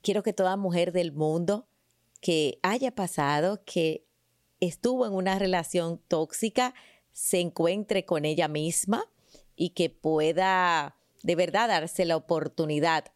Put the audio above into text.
quiero que toda mujer del mundo que haya pasado que estuvo en una relación tóxica se encuentre con ella misma y que pueda de verdad darse la oportunidad